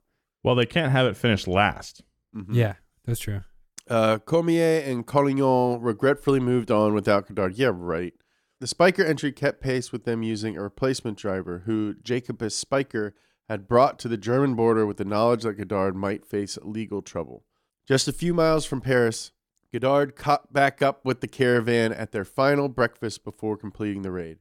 well they can't have it finished last. Mm-hmm. Yeah, that's true. Uh, Cormier and Colignon regretfully moved on without Godard. Yeah, right. The Spiker entry kept pace with them using a replacement driver, who Jacobus Spiker had brought to the German border with the knowledge that Godard might face legal trouble. Just a few miles from Paris, Godard caught back up with the caravan at their final breakfast before completing the raid.